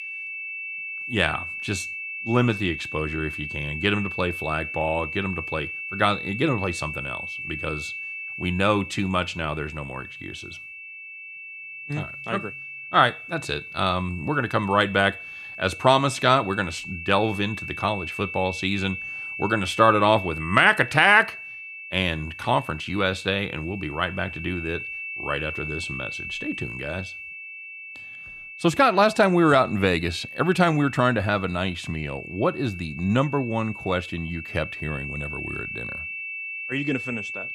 yeah, just limit the exposure if you can. Get them to play flag ball. Get them to play. Forgot. Get them to play something else because we know too much now. There's no more excuses. Yeah, All right. I agree. All right, that's it. Um, we're going to come right back as promised, Scott. We're going to delve into the college football season. We're going to start it off with Mac Attack and Conference USA, and we'll be right back to do that right after this message. Stay tuned, guys. So, Scott, last time we were out in Vegas, every time we were trying to have a nice meal, what is the number one question you kept hearing whenever we were at dinner? Are you going to finish